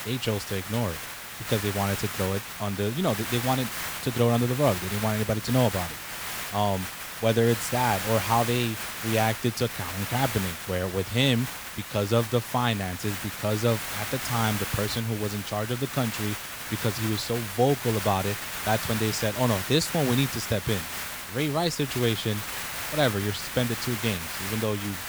They chose to ignore it because they wanted to throw it under, you know, they, they wanted to throw it under the rug. They didn't want anybody to know about it. Um, whether it's that or how they reacted to Colin Kaepernick, where with him, because of the finances, because of at the time the person who was in charge of the country, because he was so vocal about it, that's when they said, "Oh no, this one we need to step in." The Ray Rice situation, whatever you're suspended two games, even though you,